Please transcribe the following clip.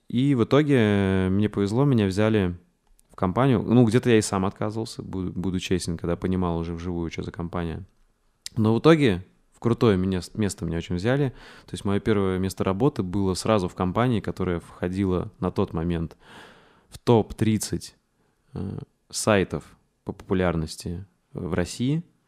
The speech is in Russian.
И в итоге мне повезло, меня взяли в компанию. Ну, где-то я и сам отказывался, буду, буду честен, когда понимал уже вживую, что за компания. Но в итоге в крутое меня, место меня очень взяли. То есть мое первое место работы было сразу в компании, которая входила на тот момент в топ-30 сайтов по популярности в России.